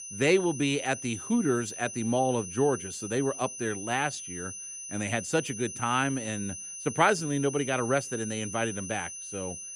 they will be at the Hooters at the Mall of Georgia. So they were up there last year, and they had such a good time. And surprisingly, nobody got arrested, and they invited them back. So